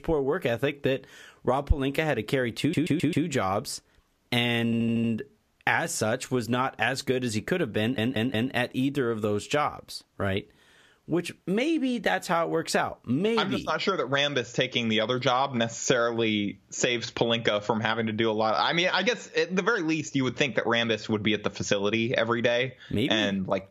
poor work ethic that Rob Polinka had to carry two jobs and as such was not as good as he could have been at either of those jobs, right? Which maybe that's how it works out. Maybe. I'm just not sure that Rambis taking the other job necessarily saves Palinka from having to do a lot. Of, I mean, I guess at the very least, you would think that Rambis would be at the facility every day maybe. and like